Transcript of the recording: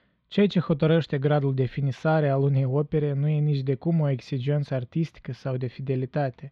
Ceea ce hotărăște gradul de finisare al unei opere nu e nici de cum o exigență artistică sau de fidelitate,